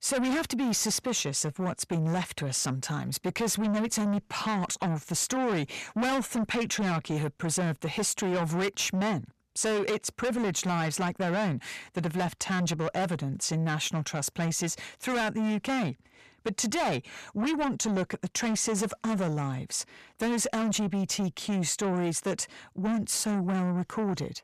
So we have to be suspicious of what's been left to us sometimes because we know it's only part of the story. Wealth and patriarchy have preserved the history of rich men. So it's privileged lives like their own that have left tangible evidence in National Trust places throughout the UK. But today, we want to look at the traces of other lives, those LGBTQ stories that weren't so well recorded.